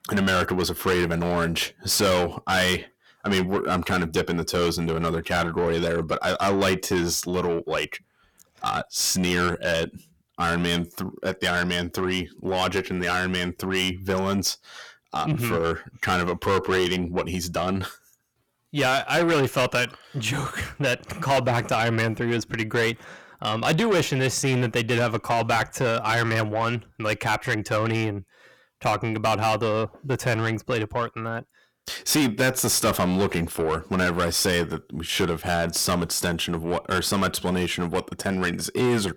and America was afraid of an orange. So I, I mean, we're, I'm kind of dipping the toes into another category there, but I, I liked his little like, uh, sneer at Iron Man th- at the Iron Man three logic and the Iron Man three villains, um, mm-hmm. for kind of appropriating what he's done. Yeah. I really felt that joke that call back to Iron Man three was pretty great. Um, I do wish in this scene that they did have a call back to Iron Man one, like capturing Tony and, talking about how the the 10 rings played a part in that see that's the stuff i'm looking for whenever i say that we should have had some extension of what or some explanation of what the 10 rings is or